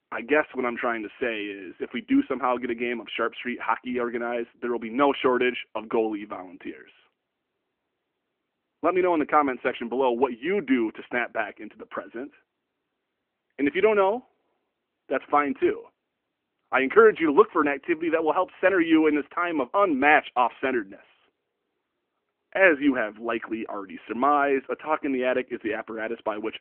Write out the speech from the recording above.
I guess what I'm trying to say is if we do somehow get a game of Sharp Street hockey organized, there will be no shortage of goalie volunteers. Let me know in the comment section below what you do to snap back into the present. And if you don't know, that's fine too. I encourage you to look for an activity that will help center you in this time of unmatched off centeredness. As you have likely already surmised, a talk in the attic is the apparatus by which